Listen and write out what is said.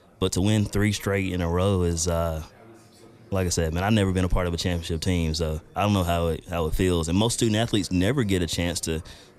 but to win three straight in a row is uh, like I said, man, I've never been a part of a championship team, so I don't know how it how it feels. And most student athletes never get a chance to